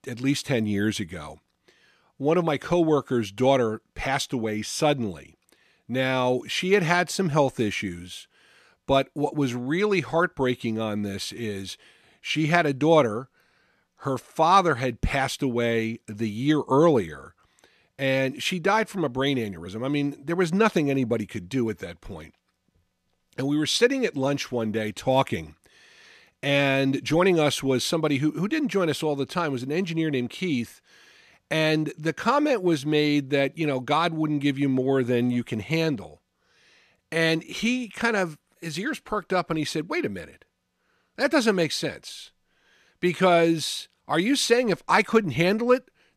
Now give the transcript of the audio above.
at least ten years ago one of my coworkers daughter passed away suddenly now she had had some health issues but what was really heartbreaking on this is she had a daughter. Her father had passed away the year earlier, and she died from a brain aneurysm. I mean, there was nothing anybody could do at that point. And we were sitting at lunch one day talking, and joining us was somebody who, who didn't join us all the time, it was an engineer named Keith, and the comment was made that, you know God wouldn't give you more than you can handle." And he kind of his ears perked up, and he said, "Wait a minute, that doesn't make sense." Because are you saying if I couldn't handle it,